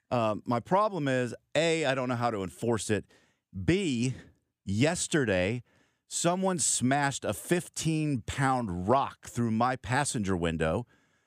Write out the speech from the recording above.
Uh, my problem is A, I don't know how to enforce it. B, yesterday, Someone smashed a 15 pound rock through my passenger window